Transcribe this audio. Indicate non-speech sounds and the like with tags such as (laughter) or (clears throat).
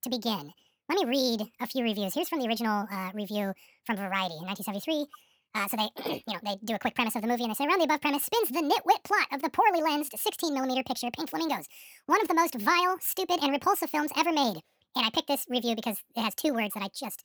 to begin let me read a few reviews here's from the original uh, review from variety in 1973 uh, so they, (clears throat) you know, they do a quick premise of the movie, and they say around the above premise spins the nitwit plot of the poorly lensed sixteen millimeter picture *Pink Flamingos*, one of the most vile, stupid, and repulsive films ever made. And I picked this review because it has two words that I just,